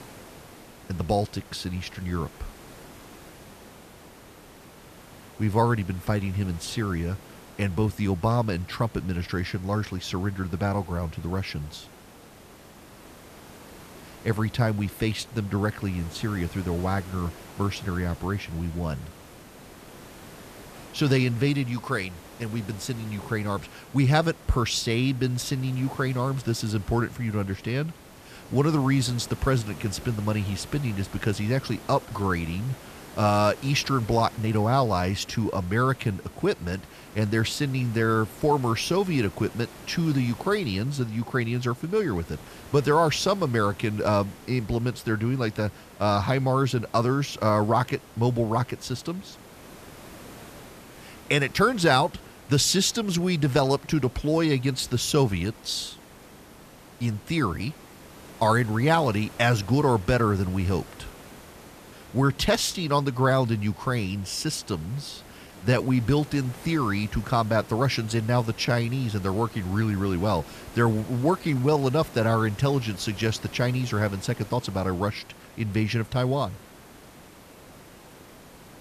and the Baltics and Eastern Europe. We've already been fighting him in Syria, and both the Obama and Trump administration largely surrendered the battleground to the Russians. Every time we faced them directly in Syria through their Wagner mercenary operation, we won. So they invaded Ukraine, and we've been sending Ukraine arms. We haven't per se been sending Ukraine arms. This is important for you to understand. One of the reasons the president can spend the money he's spending is because he's actually upgrading uh, Eastern Bloc NATO allies to American equipment, and they're sending their former Soviet equipment to the Ukrainians, and the Ukrainians are familiar with it. But there are some American um, implements they're doing, like the uh, HIMARS and others uh, rocket, mobile rocket systems. And it turns out the systems we developed to deploy against the Soviets, in theory. Are in reality as good or better than we hoped. We're testing on the ground in Ukraine systems that we built in theory to combat the Russians and now the Chinese and they're working really, really well. They're working well enough that our intelligence suggests the Chinese are having second thoughts about a rushed invasion of Taiwan.